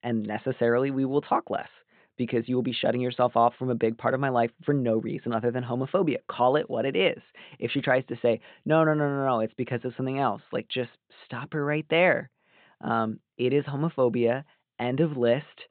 and necessarily we will talk less. Because you will be shutting yourself off from a big part of my life for no reason other than homophobia. Call it what it is. If she tries to say, no, no, no, no, no, it's because of something else, like just stop her right there. Um, It is homophobia. End of list.